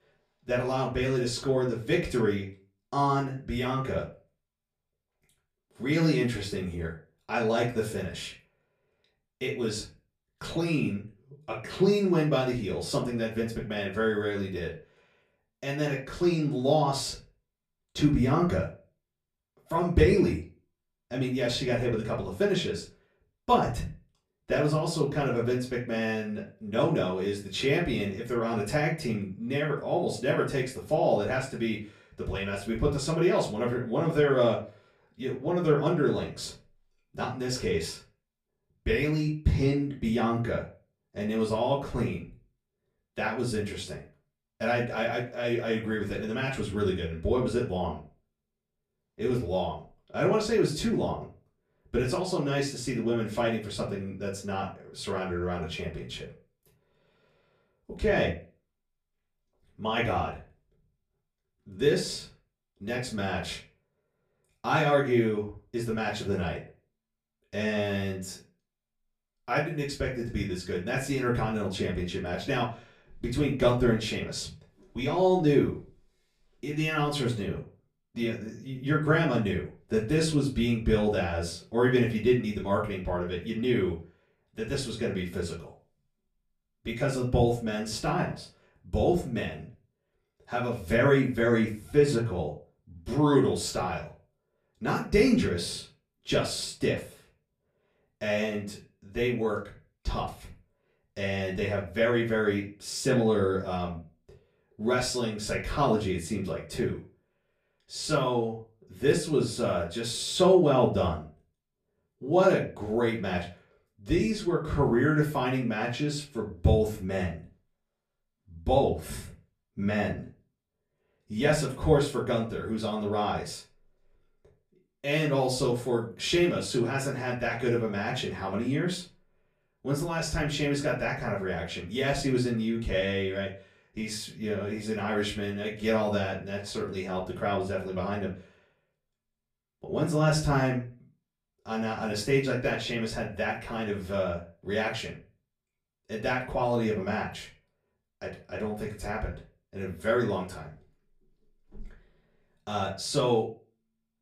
that allowed Bailey to score the victory on Bianca. Really interesting here. I like the finish. It was clean, a clean win by the heel, something that Vince McMahon very rarely did, and then a clean loss to Bianca from Bailey. I mean, yes, she got hit with a couple of finishes, but that was also kind of a Vince McMahon no-no. Is the champion, if they're on a tag team, never almost never takes the fall. It has to be the blame has to be put to somebody else. One of one of their uh, one of their underlings. Not in this case. Bailey pinned Bianca and it was all clean. That was interesting. And I I, I I agree with it. And the match was really good. And boy, was it long. It was long. I don't want to say it was too long, but it's also nice to see the women fighting for something that's not surrounded around a championship. Okay. My God. This next match, I argue, is the match of the night. And. I didn't expect it to be this good. And that's the Intercontinental Championship match. Now, between Gunther and Sheamus, we all knew, the announcers knew, the, the, your grandma knew that this was being billed as, or even if you didn't need the marketing part of it, you knew that this was going to be physical because of both men's styles. Both men have a very, very physical, brutal style. Not dangerous, just stiff. And. They work tough and they have very, very similar um, wrestling psychology, it seems like, too. So, this was uh, just so well done. What a great match. These were career defining matches for both men. Both men. Yes, of course, for Gunther, who's on the rise and also for Sheamus, who hasn't had that good of a match in how many years when's the last time Sheamus got that kind of reaction yes he was in the uk right he's you know he's an irishman i get all that and that certainly helped the crowd was definitely behind him but when's the last time on a, on a stage like that Sheamus had that kind of uh, reaction and that quality of a match I, I don't think it's happened in a very long time uh, so